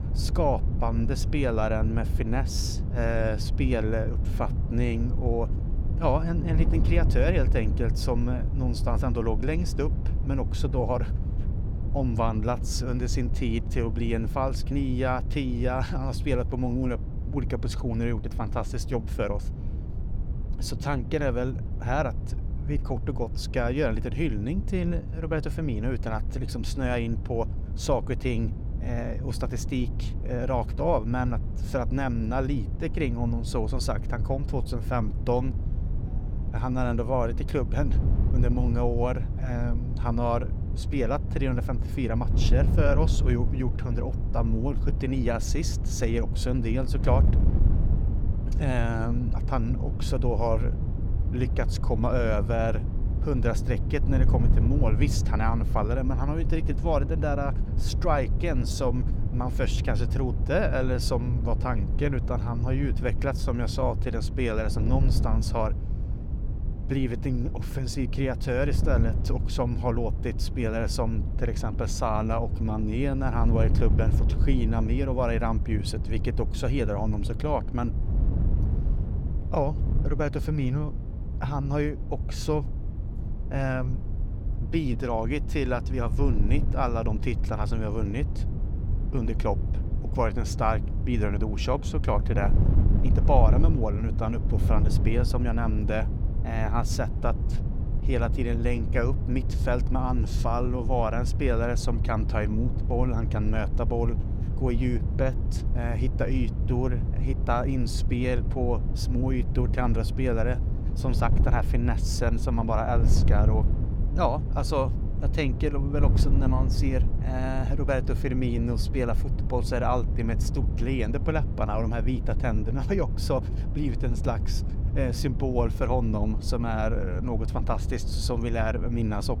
skapande spelaren med finess, eh, speluppfattning och ja, en, en liten kreatör helt enkelt som eh, någonstans ändå låg längst upp men också då har omvandlats under sin tid till att bli en falsk nia, tia. Han har spelat på många olika positioner och gjort ett fantastiskt jobb för oss. Så tanken är väl här att vi kort och gott ska göra en liten hyllning till Roberto Femino utan att snöja liksom snöa in på saker och ting och statistik rakt av. Men för att nämna lite kring honom så, som sagt, han kom 2015. Han har ändå varit i klubben under många år. Han har spelat 354 matcher för oss och gjort 108 mål, 79 assist, säger också en del såklart. Att han också då har lyckats komma över 100-strecket när det kommer till mål. Visst, han är anfallare, men han har ju inte riktigt varit den där striken som man först kanske trodde eller som var tanken, utan han har ju utvecklats, som jag sa, till en spelare som någonstans har blivit en offensiv kreatör istället och som har låtit spelare som till exempel Salah och Mané när han var i klubben fått skina mer och vara i rampljuset, vilket också hedrar honom såklart. Men ja, Roberto Firmino han har ju också eh, bidragit till att vi har vunnit alla de titlarna som vi har vunnit under Klopp och varit en starkt bidragande orsak såklart till det. Inte bara med målen utan uppoffrande spel som jag nämnde. Han har sett att hela tiden länka upp mittfält med anfall och vara en spelare som kan ta emot boll, han kan möta boll, gå i djupet, hitta ytor, hitta inspel på små ytor till andra spelare. Som sagt, den här finessen som man bara älskar och ja, alltså, jag tänker väl också när man ser Roberto Firmino spela fotboll så är det alltid med ett stort leende på läpparna och de här vita tänderna har ju också blivit en slags symbol för honom som är något fantastiskt som vi lär minnas